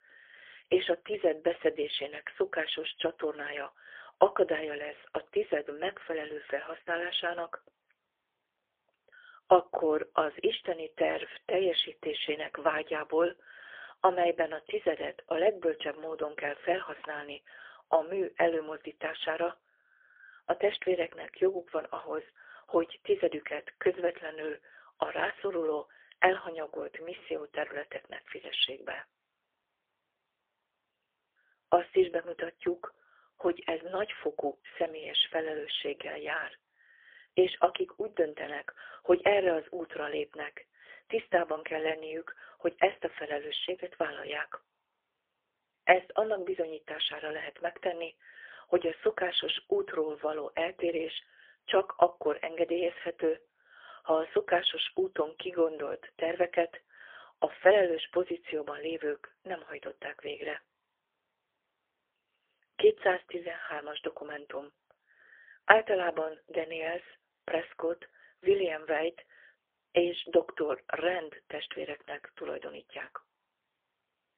és a tized beszedésének szokásos csatornája akadálya lesz a tized megfelelő felhasználásának, akkor az isteni terv teljesítésének vágyából, amelyben a tizedet a legbölcsebb módon kell felhasználni a mű előmozdítására, a testvéreknek joguk van ahhoz, hogy tizedüket közvetlenül a rászoruló, elhanyagolt misszió területeknek fizessék be. Azt is bemutatjuk, hogy ez nagyfokú személyes felelősséggel jár, és akik úgy döntenek, hogy erre az útra lépnek, tisztában kell lenniük, hogy ezt a felelősséget vállalják. Ezt annak bizonyítására lehet megtenni, hogy a szokásos útról való eltérés csak akkor engedélyezhető, ha a szokásos úton kigondolt terveket a felelős pozícióban lévők nem hajtották végre. 213-as dokumentum. Általában Daniels, Prescott, William White és Dr. rend testvéreknek tulajdonítják.